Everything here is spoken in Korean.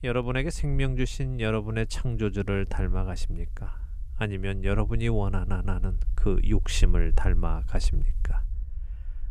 여러분에게 생명주신 여러분의 창조주를 닮아가십니까? 아니면 여러분이 원하는 그 욕심을 닮아가십니까?